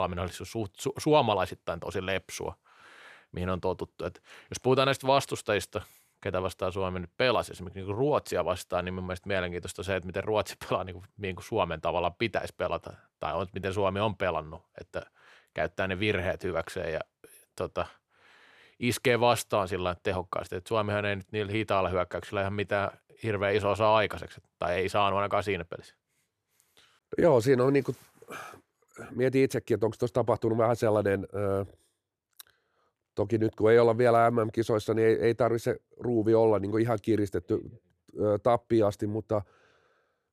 oli suht, su, suomalaisittain tosi lepsua mihin on totuttu. Että jos puhutaan näistä vastustajista, ketä vastaan Suomi nyt pelasi. Esimerkiksi Ruotsia vastaan, niin mielestäni mielenkiintoista on se, että miten Ruotsi pelaa, niin kuin, Suomen tavalla pitäisi pelata, tai miten Suomi on pelannut, että käyttää ne virheet hyväkseen ja tota, iskee vastaan sillä tehokkaasti. Et Suomihan ei nyt niillä hitaalla hyökkäyksillä ihan mitään hirveän iso osaa aikaiseksi, tai ei saanut ainakaan siinä pelissä. Joo, siinä on niin kuin, mietin itsekin, että onko tuossa tapahtunut vähän sellainen, ö- Toki nyt kun ei olla vielä MM-kisoissa, niin ei, ei tarvitse se ruuvi olla niin ihan kiristetty tappiin asti, mutta